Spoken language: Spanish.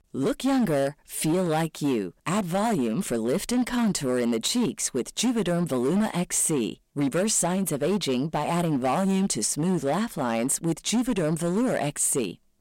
Look younger, feel like you. Add volume for lift and contour in the cheeks with Juvederm Voluma XC. Reverse signs of aging by adding volume to smooth laugh lines with Juvederm Volure XC.